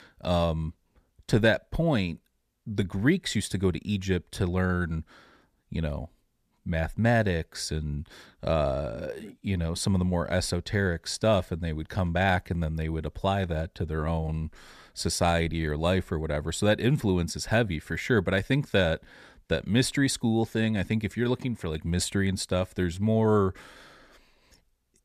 um, to that point, the Greeks used to go to Egypt to learn, you know, Mathematics and, uh, you know, some of the more esoteric stuff. And they would come back and then they would apply that to their own society or life or whatever. So that influence is heavy for sure. But I think that that mystery school thing, I think if you're looking for like mystery and stuff, there's more